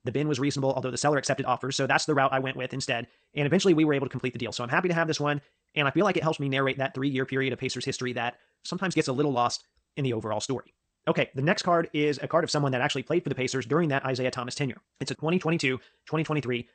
the bin was reasonable although the seller accepted offers so that's the route i went with instead and eventually we were able to complete the deal so i'm happy to have this one and i feel like it helps me narrate that three year period of pacer's history that Sometimes gets a little lost in the overall story. Okay, the next card is a card of someone that actually played for the Pacers during that Isaiah Thomas tenure. It's a 2022